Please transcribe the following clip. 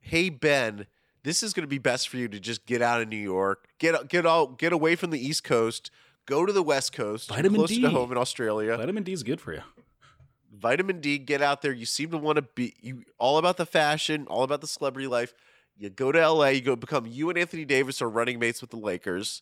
"Hey Ben, this is going to be best for you to just get out of New York, get get out, get away from the East Coast, go to the West Coast, Vitamin closer D. to home in Australia. Vitamin D is good for you. Vitamin D, get out there. You seem to want to be you, all about the fashion, all about the celebrity life. You go to LA, you go become you and Anthony Davis are running mates with the Lakers.